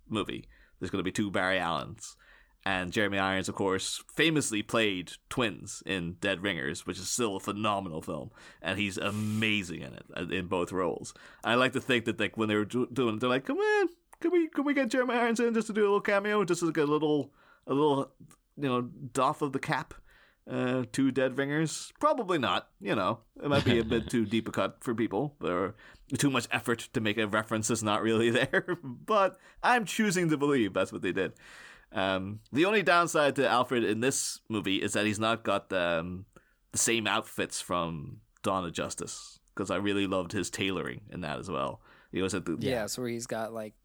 movie. There's going to be two Barry Allen's, and Jeremy Irons, of course, famously played twins in Dead Ringers, which is still a phenomenal film, and he's amazing in it, in both roles. I like to think that like when they were doing, it, they're like, "Come on, can we can we get Jeremy Irons in just to do a little cameo, just as a little a little you know doff of the cap." uh two dead ringers probably not you know it might be a bit too deep a cut for people there are too much effort to make a reference is not really there but i'm choosing to believe that's what they did um the only downside to alfred in this movie is that he's not got the, um, the same outfits from dawn of justice because i really loved his tailoring in that as well he always had the, yeah, yeah, so where he's got, like,